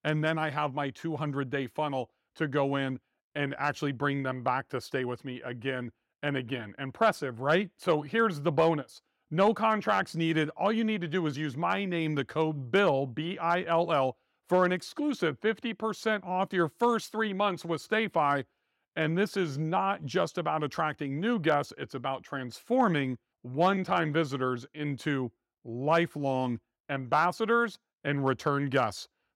and then I have my 200-day funnel to go in and actually bring them back to stay with me again and again. Impressive, right? So here's the bonus. No contracts needed. All you need to do is use my name the code BILL B I L L for an exclusive 50% off your first 3 months with StayFi and this is not just about attracting new guests it's about transforming one-time visitors into lifelong ambassadors and return guests